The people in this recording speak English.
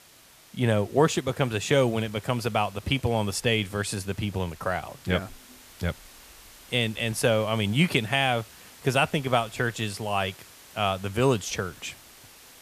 you know, worship becomes a show when it becomes about the people on the stage versus the people in the crowd. Yeah, yep. yep. And and so I mean, you can have because I think about churches like uh, the Village Church